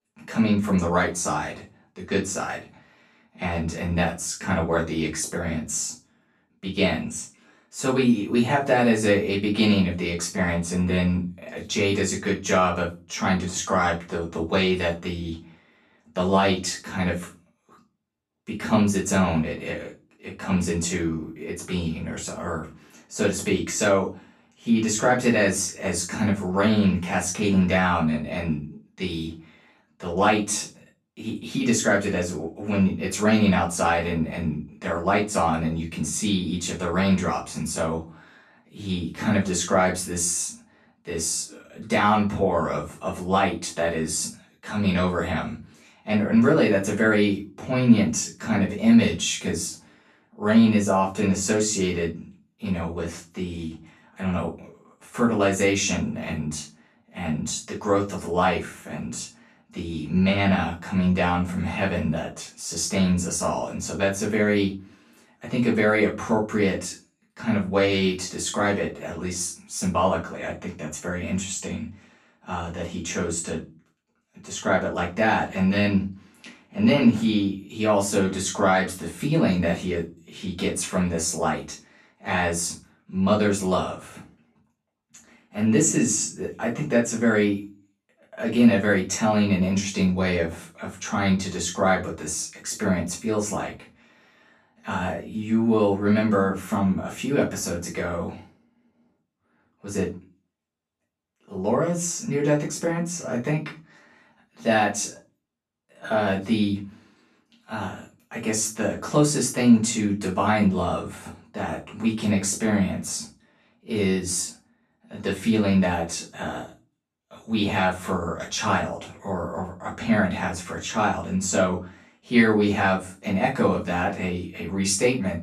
coming from the right side, the good side, and and that's kind of where the experience begins. So we we have that as a, a beginning of the experience, and then Jay does a good job of trying to describe the the way that the the light kind of becomes its own. It it, it comes into its being, or so or so to speak. So. He describes it as, as kind of rain cascading down, and and the the light. He he describes it as when it's raining outside, and, and there are lights on, and you can see each of the raindrops. And so, he kind of describes this this downpour of, of light that is coming over him, and and really, that's a very poignant kind of image because rain is often associated, you know, with the I don't know fertilization and and the growth of life and the manna coming down from heaven that sustains us all and so that's a very I think a very appropriate kind of way to describe it at least symbolically I think that's very interesting uh, that he chose to describe it like that and then and then he he also describes the feeling that he he gets from this light as mother's love and this is i think that's a very again a very telling and interesting way of of trying to describe what this experience feels like uh, you will remember from a few episodes ago was it laura's near-death experience i think that uh, the uh, i guess the closest thing to divine love that we can experience is the feeling that uh, we have for a child or, or a parent has for a child. And so here we have an echo of that, a, a restatement